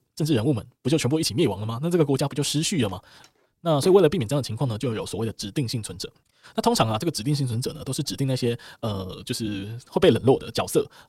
政治人物们不就全部一起灭亡了吗？那这个国家不就失序了吗？那所以为了避免这样的情况呢，就有所谓的指定幸存者。那通常啊，这个指定幸存者呢，都是指定那些呃，就是会被冷落的角色